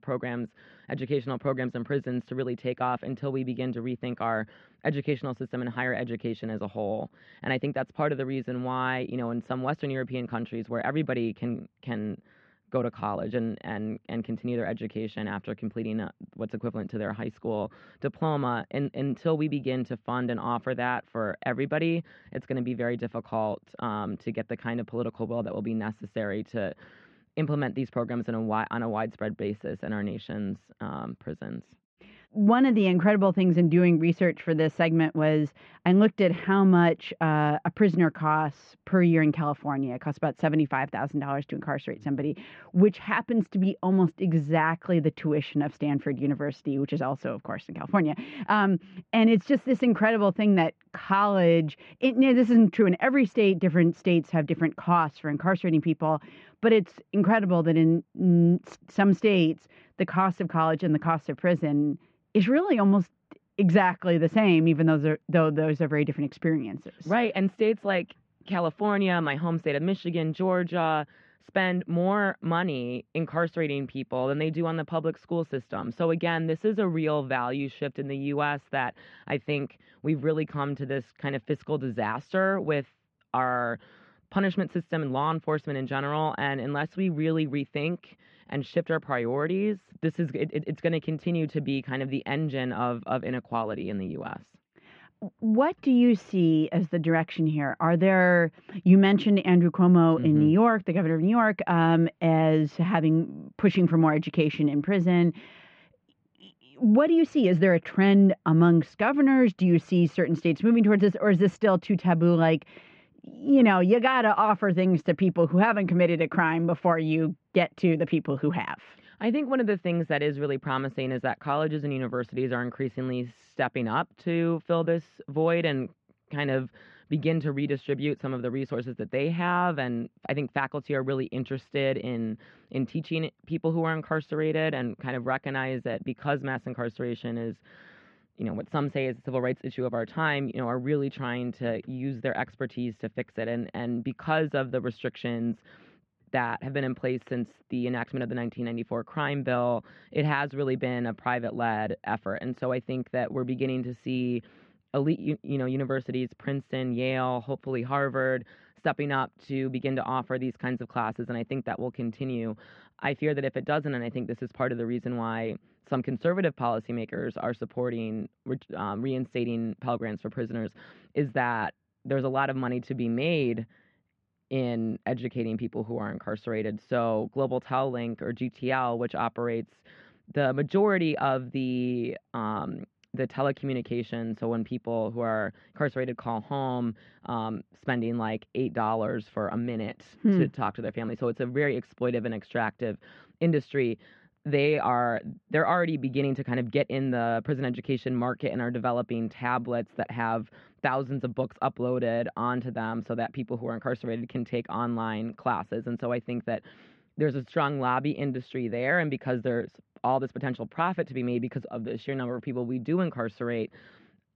programs, educational programs, and prisons to really take off until we begin to rethink our educational system and higher education as a whole and I think that's part of the reason why you know in some Western European countries where everybody can can go to college and, and, and continue their education after completing a, what's equivalent to their high school diploma. And, and until we begin to fund and offer that for everybody, it's going to be very difficult um, to get the kind of political will that will be necessary to implement these programs in a, on a widespread basis in our nation's um, prisons. One of the incredible things in doing research for this segment was I looked at how much uh, a prisoner costs per year in California. It costs about $75,000 to incarcerate somebody, which happens to be almost exactly the tuition of Stanford University, which is also, of course, in California. Um, and it's just this incredible thing that college, it, you know, this isn't true in every state, different states have different costs for incarcerating people, but it's incredible that in some states, the cost of college and the cost of prison. It's really almost exactly the same, even though those, are, though those are very different experiences. Right. And states like California, my home state of Michigan, Georgia, spend more money incarcerating people than they do on the public school system. So, again, this is a real value shift in the US that I think we've really come to this kind of fiscal disaster with our. Punishment system and law enforcement in general, and unless we really rethink and shift our priorities, this is—it's it, going to continue to be kind of the engine of of inequality in the U.S. What do you see as the direction here? Are there you mentioned Andrew Cuomo mm-hmm. in New York, the governor of New York, um, as having pushing for more education in prison? What do you see? Is there a trend amongst governors? Do you see certain states moving towards this, or is this still too taboo? Like you know you got to offer things to people who haven't committed a crime before you get to the people who have i think one of the things that is really promising is that colleges and universities are increasingly stepping up to fill this void and kind of begin to redistribute some of the resources that they have and i think faculty are really interested in in teaching people who are incarcerated and kind of recognize that because mass incarceration is you know what some say is a civil rights issue of our time, you know are really trying to use their expertise to fix it and and because of the restrictions that have been in place since the enactment of the nineteen ninety four crime bill, it has really been a private led effort, and so I think that we're beginning to see. Elite, you know, universities—Princeton, Yale, hopefully Harvard—stepping up to begin to offer these kinds of classes, and I think that will continue. I fear that if it doesn't, and I think this is part of the reason why some conservative policymakers are supporting re- um, reinstating Pell grants for prisoners, is that there's a lot of money to be made in educating people who are incarcerated. So Global Tel Link or GTL, which operates the majority of the um, the telecommunication. So when people who are incarcerated call home, um, spending like eight dollars for a minute hmm. to talk to their family. So it's a very exploitive and extractive industry. They are they're already beginning to kind of get in the prison education market and are developing tablets that have thousands of books uploaded onto them, so that people who are incarcerated can take online classes. And so I think that there's a strong lobby industry there and because there's all this potential profit to be made because of the sheer number of people we do incarcerate